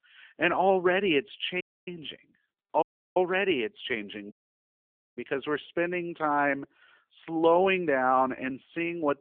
And already it's changing. Already it's changing because we're spending time slowing down and seeing what